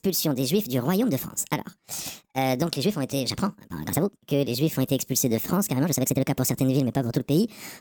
des juifs du royaume de France. Alors, euh, donc les juifs ont été, j'apprends grâce à vous, que les juifs ont été expulsés de France carrément. Je savais que c'était le cas pour certaines villes, mais pas pour tout le pays.